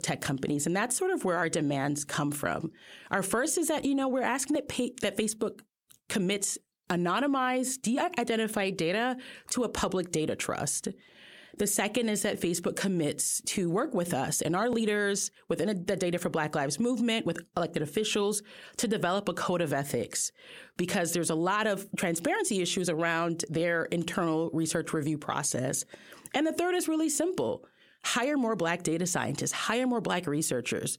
tech companies. And that's sort of where our demands come from. Our first is that, you know, we're asking that, pay, that Facebook commits anonymized, de identified data to a public data trust. The second is that Facebook commits to work with us and our leaders within a, the Data for Black Lives movement, with elected officials, to develop a code of ethics because there's a lot of transparency issues around their internal research review process. And the third is really simple. Hire more black data scientists, hire more black researchers